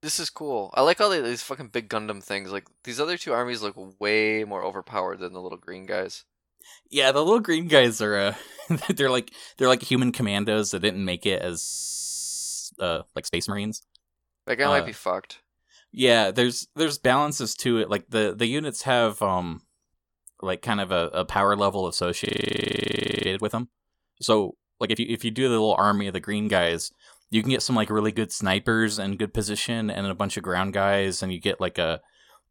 This is cool. I like all these fucking big Gundam things. Like these other two armies look way more overpowered than the little green guys. Yeah, the little green guys are uh, they're like they're like human commandos that didn't make it as uh like space marines. That guy uh, might be fucked. Yeah, there's there's balances to it. Like the the units have um. Like kind of a, a power level associated with them, so like if you if you do the little army of the green guys, you can get some like really good snipers and good position, and a bunch of ground guys, and you get like a